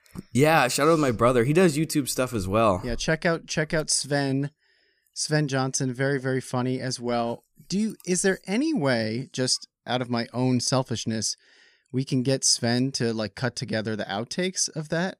yeah shout out to my brother he does youtube stuff as well yeah check out check out sven sven johnson very very funny as well do you is there any way just out of my own selfishness we can get sven to like cut together the outtakes of that